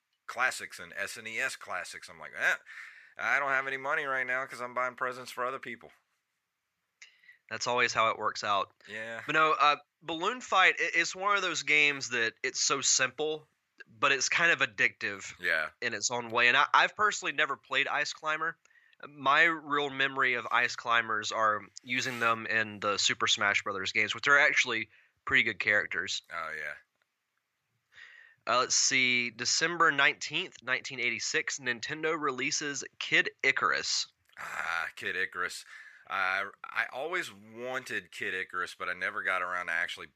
Classics and SNES Classics. I'm like, eh, I don't have any money right now because I'm buying presents for other people that's always how it works out yeah but no uh, balloon fight is it, one of those games that it's so simple but it's kind of addictive yeah. in its own way and I, i've personally never played ice climber my real memory of ice climbers are using them in the super smash brothers games which are actually pretty good characters oh yeah uh, let's see december 19th 1986 nintendo releases kid icarus ah kid icarus I, I always wanted Kid Icarus, but I never got around to actually